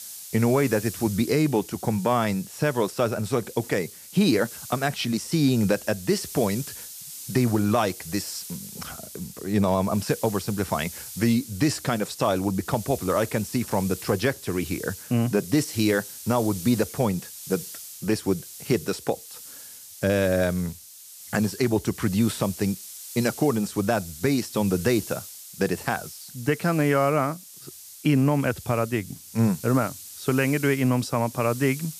in a way that it would be able to combine several styles. and so, like, okay, here i'm actually seeing that at this point, they will like this. you know, I'm, I'm oversimplifying. The this kind of style will become popular. i can see from the trajectory here mm. that this here now would be the point that this would hit the spot um, and is able to produce something in accordance with that based on the data that it has. Det kan göra inom et paradigm. Mm. Are du med? Så länge du är inom samma paradigm,